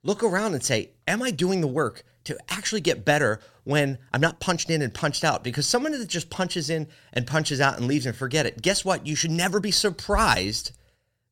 look around and say, am I doing the work to actually get better when I'm not punched in and punched out? Because someone that just punches in and punches out and leaves and forget it. Guess what? You should never be surprised